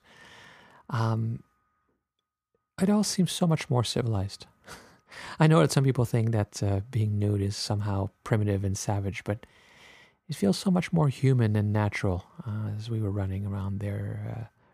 Um, it all seems so much more civilized. I know that some people think that uh, being nude is somehow primitive and savage, but it feels so much more human and natural uh, as we were running around their uh,